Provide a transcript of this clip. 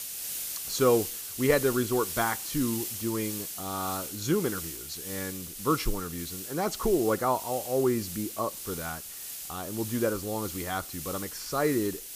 So, we had to resort back to doing uh, Zoom interviews and virtual interviews. And, and that's cool. Like, I'll, I'll always be up for that. Uh, and we'll do that as long as we have to. But I'm excited